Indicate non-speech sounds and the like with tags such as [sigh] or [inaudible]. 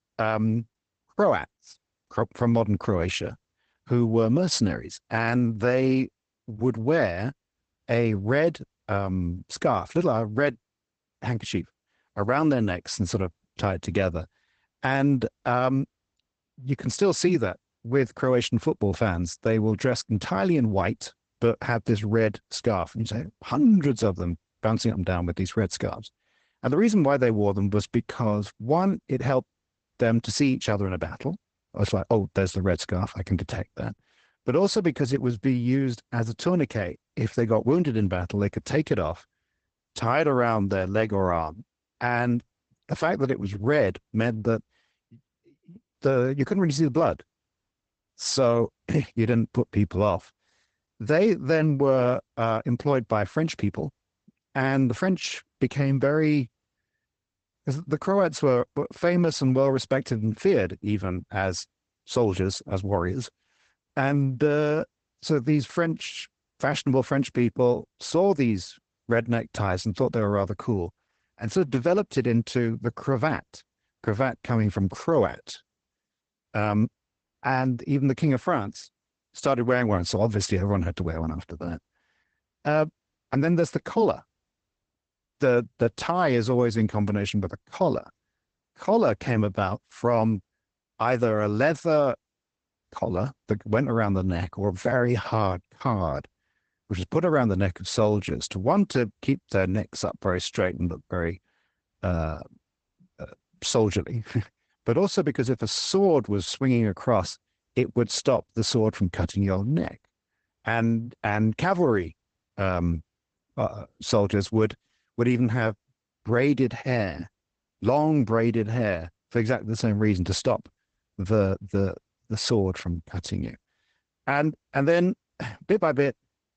um Croats from modern Croatia who were mercenaries and they would wear a red um, scarf, little uh, red handkerchief around their necks and sort of tied together. And um, you can still see that with Croatian football fans. They will dress entirely in white but have this red scarf. And you say hundreds of them bouncing up and down with these red scarves. And the reason why they wore them was because one, it helped them to see each other in a battle i was like oh there's the red scarf i can detect that but also because it was be used as a tourniquet if they got wounded in battle they could take it off tie it around their leg or arm and the fact that it was red meant that the, you couldn't really see the blood so [clears throat] you didn't put people off they then were uh, employed by french people and the french became very the Croats were famous and well respected and feared, even as soldiers, as warriors, and uh, so these French, fashionable French people saw these red neck ties and thought they were rather cool, and so sort of developed it into the cravat. Cravat coming from Croat, um, and even the King of France started wearing one, so obviously everyone had to wear one after that. Uh, and then there's the collar. The, the tie is always in combination with a collar. Collar came about from either a leather collar that went around the neck or a very hard card, which was put around the neck of soldiers to want to keep their necks up very straight and look very uh, uh, soldierly. [laughs] but also because if a sword was swinging across, it would stop the sword from cutting your neck and and cavalry um, uh, soldiers would, would even have braided hair, long braided hair, for exactly the same reason to stop the, the, the sword from cutting you. And and then, bit by bit,